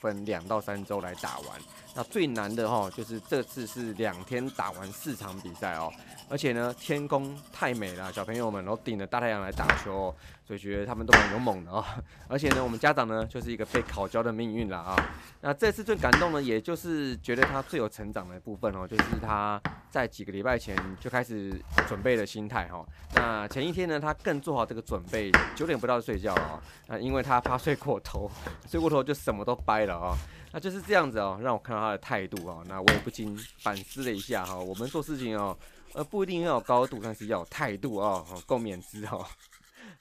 分两到三周来打完。那最难的哈、喔，就是这次是两天打完四场比赛哦。而且呢，天空太美了，小朋友们都顶着大太阳来打球、喔，所以觉得他们都蛮勇猛的哦、喔。而且呢，我们家长呢就是一个被烤焦的命运了啊。那这次最感动呢，也就是觉得他最有成长的部分哦、喔，就是他在几个礼拜前就开始。准备的心态哈、喔，那前一天呢，他更做好这个准备，九点不到就睡觉了啊、喔，那因为他怕睡过头，睡过头就什么都掰了啊、喔，那就是这样子哦、喔，让我看到他的态度啊、喔，那我也不禁反思了一下哈、喔，我们做事情哦、喔，呃不一定要有高度，但是要有态度啊、喔，够面子哈